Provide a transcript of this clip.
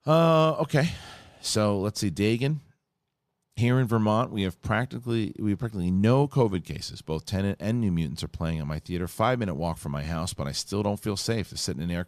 okay, so let's see Dagan. Here in Vermont, we have practically we have practically no COVID cases. Both Tenant and New Mutants are playing at my theater, five minute walk from my house, but I still don't feel safe to sit in an air